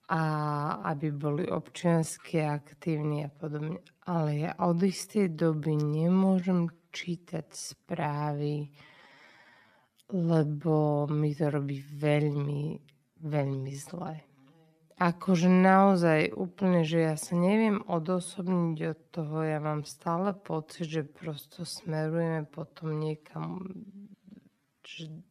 a aby boli občiansky aktívni a podobne. Ale ja od istej doby nemôžem čítať správy, lebo mi to robí veľmi, veľmi zle. Akože naozaj úplne, že ja sa neviem odosobniť od toho, ja mám stále pocit, že prosto smerujeme potom niekam že